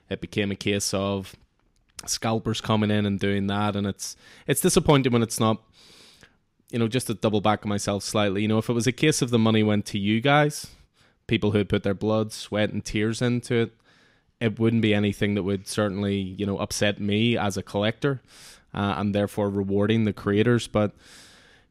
it became a case of scalpers coming in and doing that. And it's it's disappointing when it's not you know, just to double back on myself slightly, you know, if it was a case of the money went to you guys. People who had put their blood, sweat, and tears into it—it it wouldn't be anything that would certainly, you know, upset me as a collector, uh, and therefore rewarding the creators. But